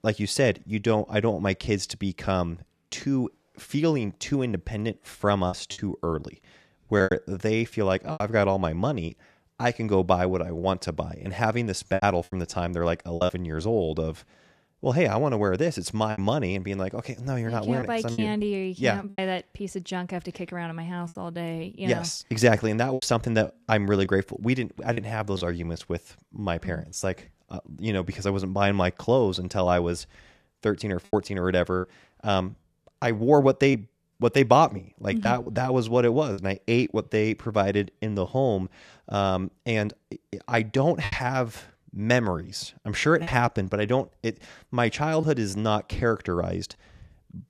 like you said, you don't I don't want my kids to become too feeling too independent from us too early, where they feel like, "Oh, I've got all my money. I can go buy what I want to buy." And having this battle from the time they're like 11 years old of well, hey, I want to wear this. It's my money, and being like, okay, no, you're you not wearing it. You can't buy candy, your... or you can't yeah. buy that piece of junk. I have to kick around in my house all day. Yes, know. exactly. And that was something that I'm really grateful. We didn't. I didn't have those arguments with my parents, like, uh, you know, because I wasn't buying my clothes until I was 13 or 14 or whatever. Um, I wore what they what they bought me. Like mm-hmm. that. That was what it was. And I ate what they provided in the home. Um, and I don't have memories. I'm sure it happened but I don't it my childhood is not characterized